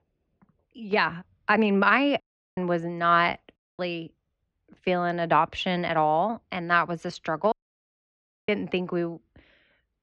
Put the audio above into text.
yeah, I mean, my husband was not really feeling adoption at all. And that was a struggle. didn't think we